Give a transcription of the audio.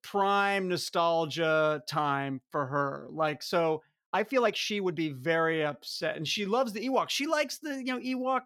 prime nostalgia time for her. Like, so I feel like she would be very upset. And she loves the Ewok. She likes the, you know, Ewok